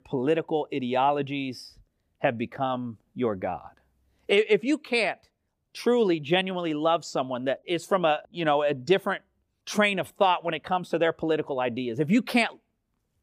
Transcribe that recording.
political ideologies have become your God. If you can't truly, genuinely love someone that is from a you know, a different train of thought when it comes to their political ideas, if you, can't,